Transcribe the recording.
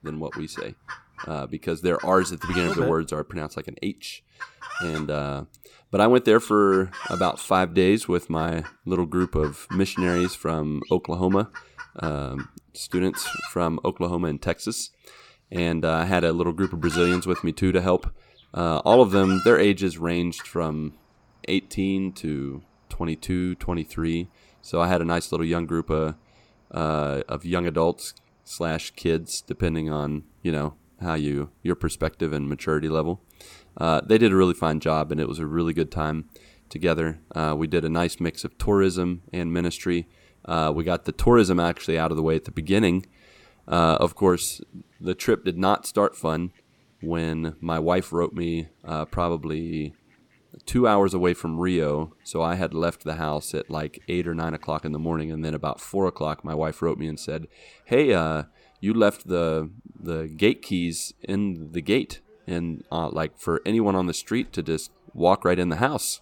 than what we say uh, because their R's at the beginning oh, of the man. words are pronounced like an H. And, uh, but I went there for about five days with my little group of missionaries from Oklahoma, uh, students from Oklahoma and Texas. And I had a little group of Brazilians with me too to help. Uh, all of them, their ages ranged from 18 to 22, 23. So I had a nice little young group of, uh, of young adults slash kids, depending on, you know, how you, your perspective and maturity level. Uh, they did a really fine job and it was a really good time together. Uh, we did a nice mix of tourism and ministry. Uh, we got the tourism actually out of the way at the beginning. Uh, of course, the trip did not start fun. When my wife wrote me, uh, probably two hours away from Rio, so I had left the house at like eight or nine o'clock in the morning, and then about four o'clock, my wife wrote me and said, "Hey, uh, you left the, the gate keys in the gate, and uh, like for anyone on the street to just walk right in the house.